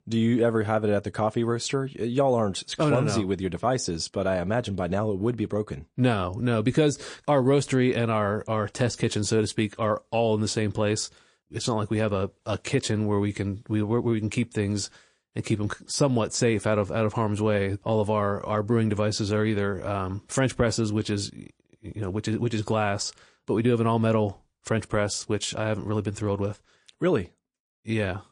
do you ever have it at the coffee roaster y- y'all aren't sc- oh, clumsy no, no, no. with your devices but I imagine by now it would be broken no no because our roastery and our, our test kitchen so to speak are all in the same place it's not like we have a, a kitchen where we can we, where we can keep things and keep them somewhat safe out of out of harm's way all of our, our brewing devices are either um, French presses which is you know which is, which is glass but we do have an all-metal French press, which I haven't really been thrilled with. Really, yeah,